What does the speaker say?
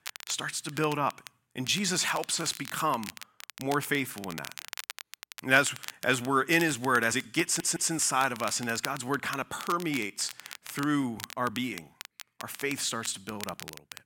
starts to build up. And Jesus helps us become more faithful in that. And as, as we're in his word, as it gets inside of us, and as God's word kind of permeates through our being, our faith starts to build up a little